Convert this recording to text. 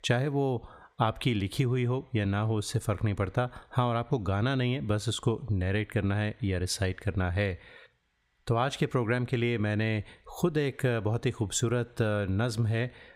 चाहे वो आपकी लिखी हुई हो या ना हो उससे फ़र्क नहीं पड़ता हाँ और आपको गाना नहीं है बस उसको नरेट करना है या रिसाइट करना है तो आज के प्रोग्राम के लिए मैंने ख़ुद एक बहुत ही खूबसूरत नज़म है